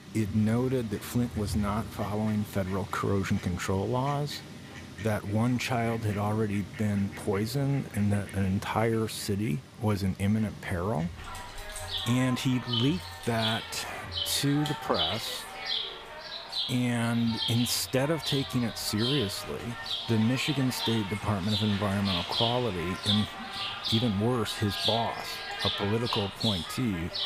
it noted that flint was not following federal corrosion control laws that one child had already been poisoned and that an entire city was in imminent peril and he leaked that to the press and instead of taking it seriously the michigan state department of environmental quality and even worse his boss a political appointee